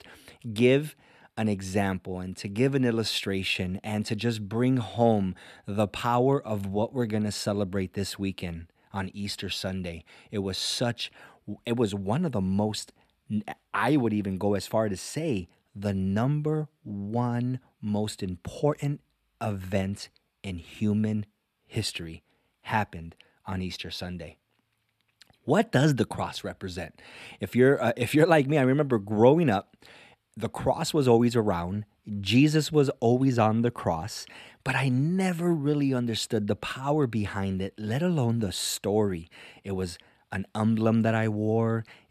give an example and to give an illustration and to just bring home the power of what we're going to celebrate this weekend on Easter Sunday. It was such, it was one of the most. I would even go as far to say the number one most important event in human history happened on Easter Sunday What does the cross represent if you're uh, if you're like me I remember growing up the cross was always around Jesus was always on the cross but I never really understood the power behind it let alone the story it was an emblem that i wore